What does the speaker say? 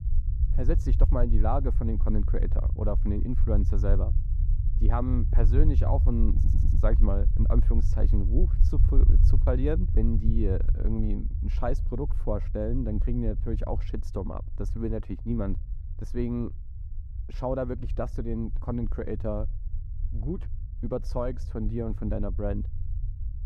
versetz dich doch mal in die Lage von den Content Creator oder von den Influencer selber. Die haben persönlich auch einen, sag ich mal, in Anführungszeichen Ruf zu, zu verlieren. Wenn die irgendwie ein scheiß Produkt vorstellen, dann kriegen die natürlich auch Shitstorm ab. Das will natürlich niemand. Deswegen schau da wirklich, dass du den Content Creator gut überzeugst von dir und von deiner Brand.